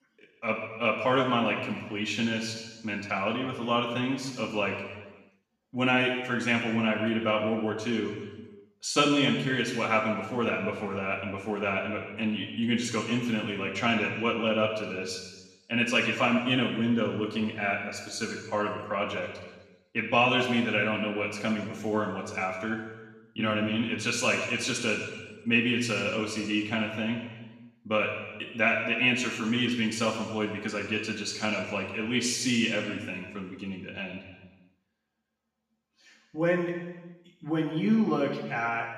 A, a part of my like completionist mentality with a lot of things of like when i for example when i read about world war ii suddenly i'm curious what happened before that and before that and before that and and you, you can just go infinitely like trying to what led up to this and it's like if i'm in a window looking at a specific part of a project it bothers me that i don't know what's coming before and what's after you know mm-hmm. what i mean it's just like it's just a maybe it's a ocd kind of thing but that the answer for me is being self-employed because I get to just kind of like at least see everything from beginning to end when when you look at